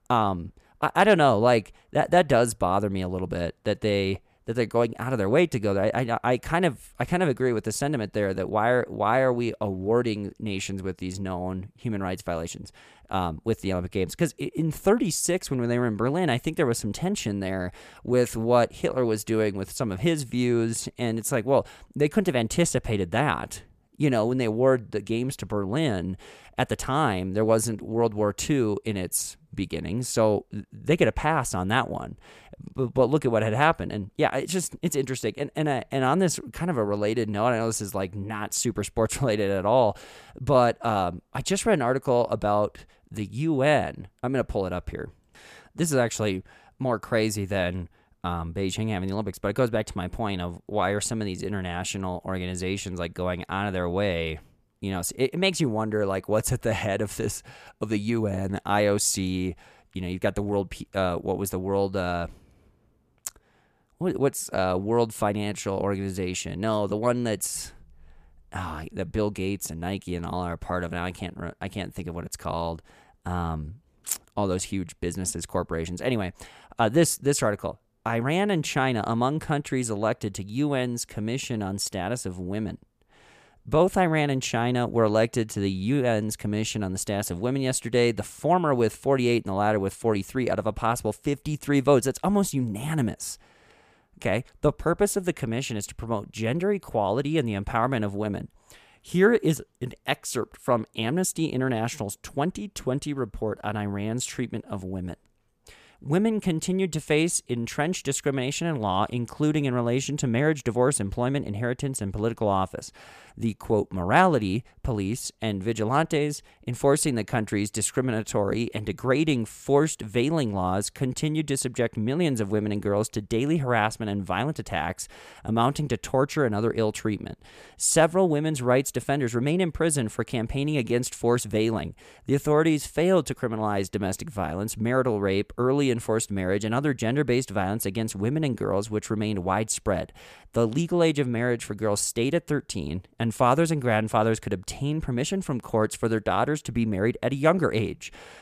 Um, I, I don't know like that that does bother me a little bit that they that they're going out of their way to go there. I, I, I kind of I kind of agree with the sentiment there that why are, why are we awarding nations with these known human rights violations um, with the Olympic Games? Because in 36 when they were in Berlin, I think there was some tension there with what Hitler was doing with some of his views and it's like well, they couldn't have anticipated that. You know, when they award the games to Berlin at the time, there wasn't World War II in its beginnings. So they get a pass on that one. But look at what had happened. And yeah, it's just, it's interesting. And, and, I, and on this kind of a related note, I know this is like not super sports related at all, but um, I just read an article about the UN. I'm going to pull it up here. This is actually more crazy than. Um, Beijing having I mean, the Olympics, but it goes back to my point of why are some of these international organizations like going out of their way? You know, so it, it makes you wonder like what's at the head of this of the UN, IOC? You know, you've got the world. Uh, what was the world? Uh, what's uh, World Financial Organization? No, the one that's oh, that Bill Gates and Nike and all are a part of. Now I can't I can't think of what it's called. Um, all those huge businesses, corporations. Anyway, uh, this this article. Iran and China among countries elected to UN's Commission on Status of Women. Both Iran and China were elected to the UN's Commission on the Status of Women yesterday, the former with 48 and the latter with 43 out of a possible 53 votes. That's almost unanimous. Okay. The purpose of the commission is to promote gender equality and the empowerment of women. Here is an excerpt from Amnesty International's 2020 report on Iran's treatment of women. Women continued to face entrenched discrimination in law, including in relation to marriage, divorce, employment, inheritance, and political office. The, quote, morality police and vigilantes enforcing the country's discriminatory and degrading forced veiling laws continued to subject millions of women and girls to daily harassment and violent attacks, amounting to torture and other ill treatment. Several women's rights defenders remain in prison for campaigning against forced veiling. The authorities failed to criminalize domestic violence, marital rape, early. Enforced marriage and other gender based violence against women and girls, which remained widespread. The legal age of marriage for girls stayed at 13, and fathers and grandfathers could obtain permission from courts for their daughters to be married at a younger age.